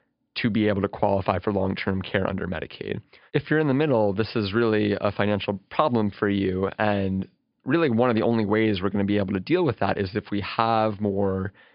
to be able to qualify for long term care under Medicaid. If you're in the middle, this is really a financial problem for you. And really one of the only ways we're going to be able to deal with that is if we have more